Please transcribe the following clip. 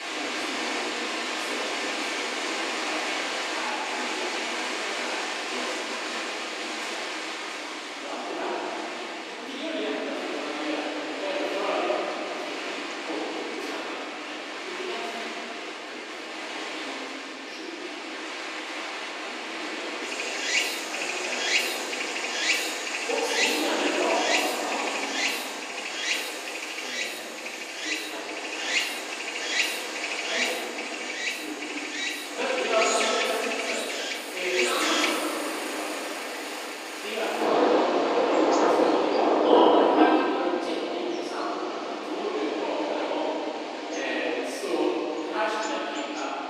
finns någonting som ni skulle kunna bara... Åh, det här tror jag verkligen på. Det här tror jag skulle kunna vara roligt. så en slant för allt i världen. Och det, och det gör ni lättast genom att göra en, en överföring till konto på Skandiabanken 9150, 55, 9150 eh, 55 128 77. Skandiabanken 9150 55 128 och Skriv gärna en rad. Ja, ah, men jag tyckte det här var jätteintressant. Eh, det, det här känns inte alls skämmigt att, att be om pengar. Eh, jo, det gör det. Men jag, jag tänker ändå, jag ska testa det. Eh, en annan sak som ni kan göra, det är att om ni hör någonting som ni bara, ja, ah, men det här tyckte jag var jätteintressant att Torbjörn pratade om, eh, så det här skulle jag vilja,